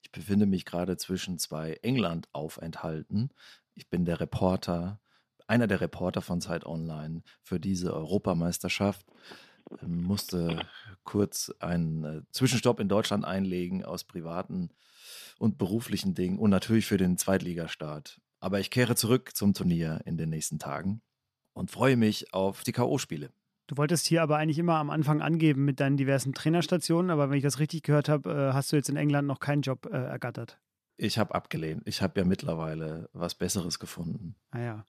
Ich befinde mich gerade zwischen zwei England-Aufenthalten. Ich bin der Reporter, einer der Reporter von Zeit Online für diese Europameisterschaft musste kurz einen äh, Zwischenstopp in Deutschland einlegen aus privaten und beruflichen Dingen und natürlich für den Zweitligastart. Aber ich kehre zurück zum Turnier in den nächsten Tagen und freue mich auf die KO-Spiele. Du wolltest hier aber eigentlich immer am Anfang angeben mit deinen diversen Trainerstationen, aber wenn ich das richtig gehört habe, äh, hast du jetzt in England noch keinen Job äh, ergattert. Ich habe abgelehnt. Ich habe ja mittlerweile was Besseres gefunden. Ah ja.